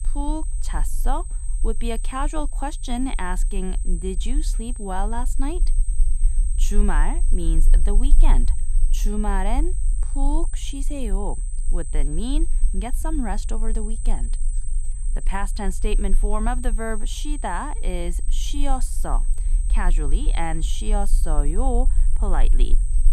푹 잤어, would be a casual question asking did you sleep well last night? 주말 means the weekend. 주말엔 푹 쉬세요. Would then mean get some rest over the weekend. The past tense statement form of the verb 쉬다 is 쉬었어, casually, and 쉬었어요, politely.